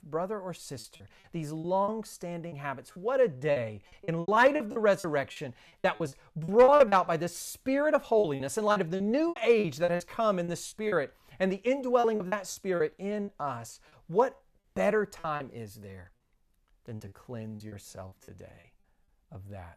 brother or sister, these long standing habits? What a day in light of the resurrection that was brought about by the Spirit of holiness, in light of the new age that has come in the Spirit and the indwelling of that Spirit in us. What better time is there? Than to cleanse yourself today of